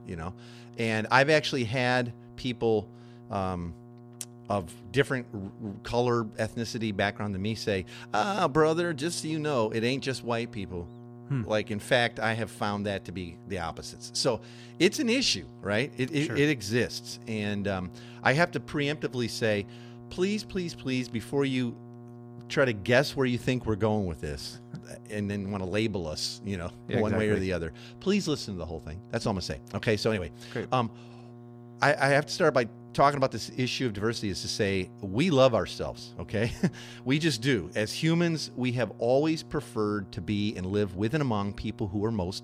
you know and i've actually had people um of different r- r- color ethnicity background than me say ah oh, brother just so you know it ain't just white people Hmm. like in fact i have found that to be the opposite so it's an issue right it sure. it, it exists and um, i have to preemptively say please please please before you try to guess where you think we're going with this and then want to label us you know exactly. one way or the other please listen to the whole thing that's all i'm gonna say okay so anyway Great. um I, I have to start by Talking about this issue of diversity is to say we love ourselves, okay? we just do. As humans, we have always preferred to be and live with and among people who are